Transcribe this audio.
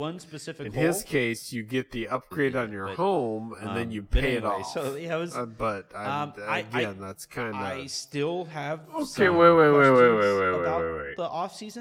in his case, you get the upgrade on your home and then you pay it off uh, but I'm again, that's kinda okay wait know. wait wait wait wait wait wait, wait,